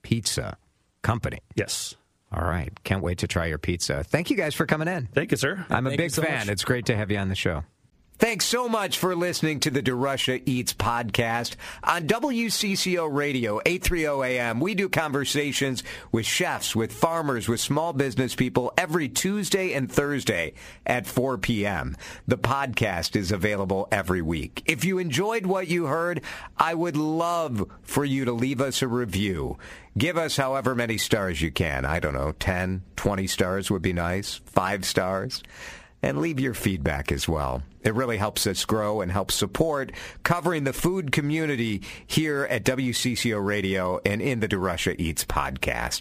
Pizza Company. Yes. All right. Can't wait to try your pizza. Thank you guys for coming in. Thank you, sir. I'm Thank a big so fan. Much. It's great to have you on the show. Thanks so much for listening to the Derussia Eats podcast on WCCO radio, 830 AM. We do conversations with chefs, with farmers, with small business people every Tuesday and Thursday at 4 PM. The podcast is available every week. If you enjoyed what you heard, I would love for you to leave us a review. Give us however many stars you can. I don't know, 10, 20 stars would be nice, five stars and leave your feedback as well. It really helps us grow and helps support covering the food community here at WCCO Radio and in the Derusha Eats